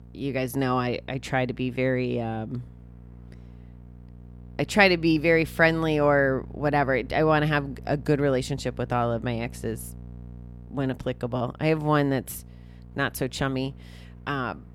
you guys know, I, I try to be very, um, I try to be very friendly or whatever. I want to have a good relationship with all of my exes when applicable. I have one that's not so chummy, uh,